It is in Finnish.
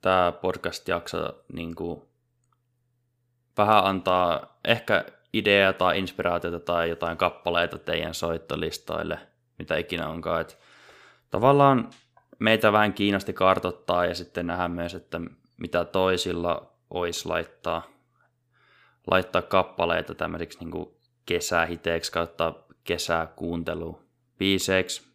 tämä podcast jakso niin vähän antaa ehkä ideaa tai inspiraatiota tai jotain kappaleita teidän soittolistoille, mitä ikinä onkaan. Et, tavallaan meitä vähän kiinnosti kartottaa ja sitten nähdä myös, että mitä toisilla olisi laittaa, laittaa kappaleita tämmöiseksi niin kesähiteeksi kautta kesäkuuntelupiiseksi.